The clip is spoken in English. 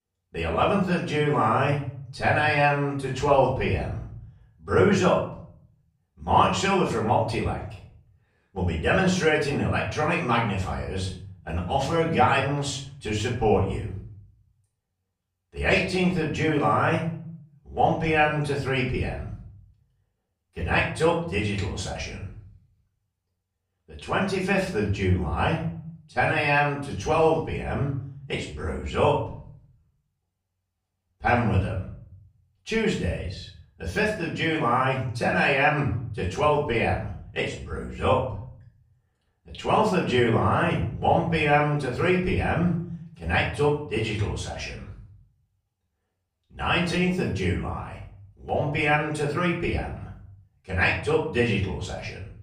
the eleventh of July. 10am to 12pm. Bruise up. Mark Silver from Optilec will be demonstrating electronic magnifiers and offer guidance to support you. The 18th of July, 1pm to 3pm. Connect up digital session. The 25th of July, 10am to 12pm. It's bruise up. Pen with them. Tuesdays, the fifth of July, ten a.m. to twelve p.m. It's brews up. The twelfth of July, one p.m. to three p.m., connect up digital session. Nineteenth of July, one p.m. to three p.m., connect up digital session.